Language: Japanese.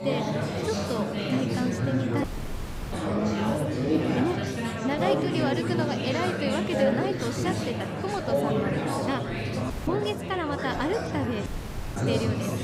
てちょっと体感してみたに思いますでね長い距離を歩くのが偉いというわけではないとおっしゃってた福本さんなんですが今月からまた歩く旅へしているようで